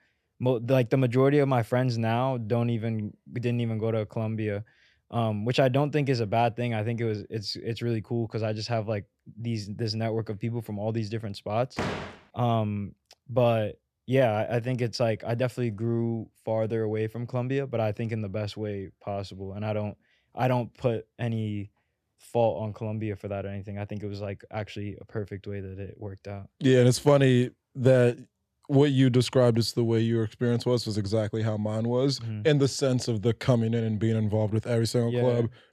mo- like the majority of my friends now don't even didn't even go to columbia um, which i don't think is a bad thing i think it was it's it's really cool cuz i just have like these this network of people from all these different spots um but yeah I, I think it's like i definitely grew farther away from columbia but i think in the best way possible and i don't i don't put any fault on columbia for that or anything i think it was like actually a perfect way that it worked out yeah and it's funny that what you described as the way your experience was was exactly how mine was, mm-hmm. in the sense of the coming in and being involved with every single yeah. club,